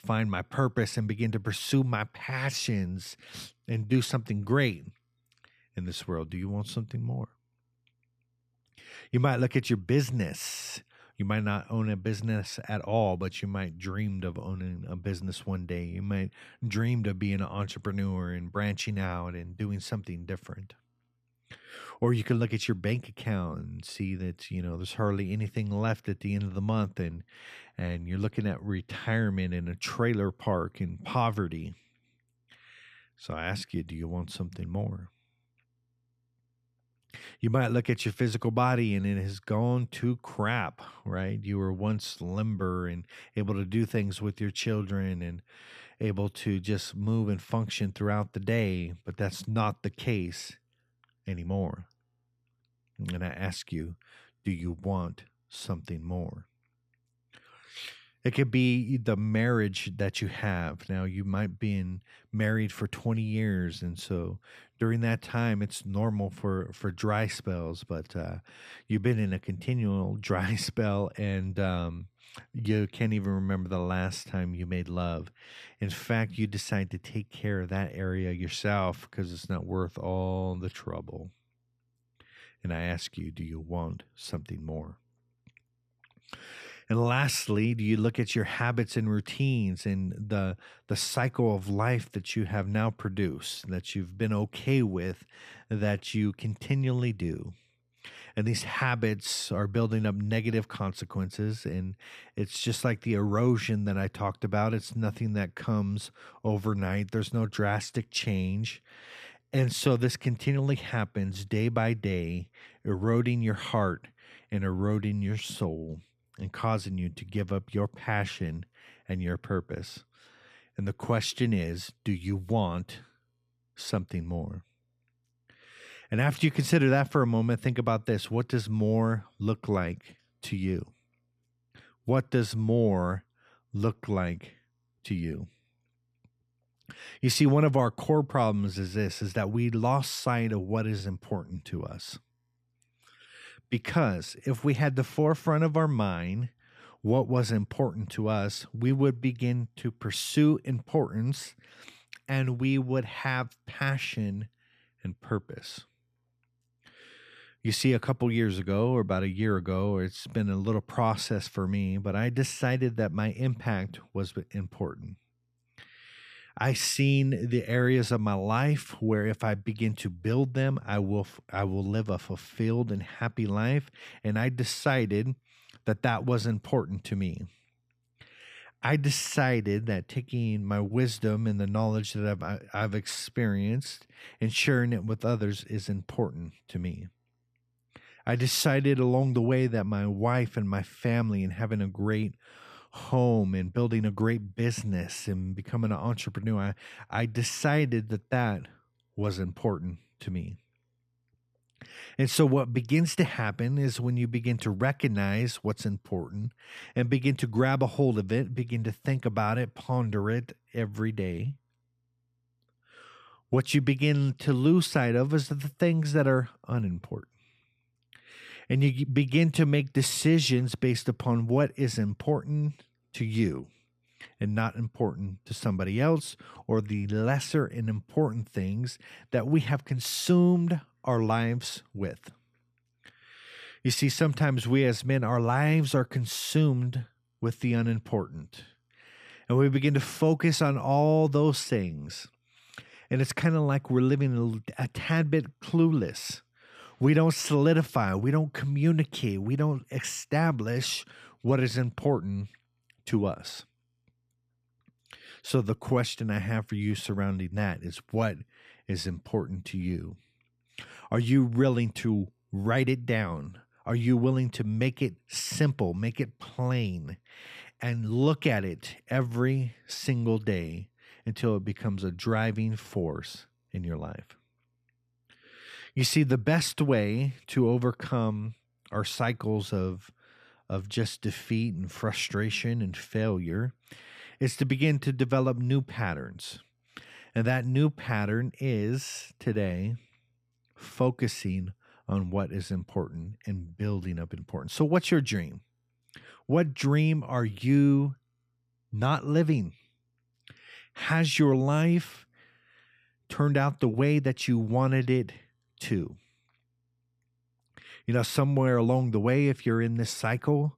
find my purpose and begin to pursue my passions and do something great in this world do you want something more you might look at your business you might not own a business at all, but you might dreamed of owning a business one day. You might dreamed of being an entrepreneur and branching out and doing something different. Or you can look at your bank account and see that, you know, there's hardly anything left at the end of the month and and you're looking at retirement in a trailer park in poverty. So I ask you, do you want something more? You might look at your physical body and it has gone to crap, right? You were once limber and able to do things with your children and able to just move and function throughout the day, but that's not the case anymore. And I ask you do you want something more? It could be the marriage that you have now. You might be in married for twenty years, and so during that time, it's normal for for dry spells. But uh, you've been in a continual dry spell, and um, you can't even remember the last time you made love. In fact, you decide to take care of that area yourself because it's not worth all the trouble. And I ask you, do you want something more? and lastly do you look at your habits and routines and the, the cycle of life that you have now produced that you've been okay with that you continually do and these habits are building up negative consequences and it's just like the erosion that i talked about it's nothing that comes overnight there's no drastic change and so this continually happens day by day eroding your heart and eroding your soul and causing you to give up your passion and your purpose. And the question is, do you want something more? And after you consider that for a moment, think about this. What does more look like to you? What does more look like to you? You see, one of our core problems is this is that we lost sight of what is important to us. Because if we had the forefront of our mind, what was important to us, we would begin to pursue importance and we would have passion and purpose. You see, a couple years ago, or about a year ago, it's been a little process for me, but I decided that my impact was important. I seen the areas of my life where if I begin to build them I will f- I will live a fulfilled and happy life and I decided that that was important to me. I decided that taking my wisdom and the knowledge that I've I've experienced and sharing it with others is important to me. I decided along the way that my wife and my family and having a great home and building a great business and becoming an entrepreneur i i decided that that was important to me and so what begins to happen is when you begin to recognize what's important and begin to grab a hold of it begin to think about it ponder it every day what you begin to lose sight of is the things that are unimportant and you begin to make decisions based upon what is important to you and not important to somebody else or the lesser and important things that we have consumed our lives with. You see, sometimes we as men, our lives are consumed with the unimportant. And we begin to focus on all those things. And it's kind of like we're living a tad bit clueless. We don't solidify, we don't communicate, we don't establish what is important to us. So, the question I have for you surrounding that is what is important to you? Are you willing to write it down? Are you willing to make it simple, make it plain, and look at it every single day until it becomes a driving force in your life? You see, the best way to overcome our cycles of, of just defeat and frustration and failure is to begin to develop new patterns. And that new pattern is today focusing on what is important and building up importance. So, what's your dream? What dream are you not living? Has your life turned out the way that you wanted it? To. You know, somewhere along the way, if you're in this cycle,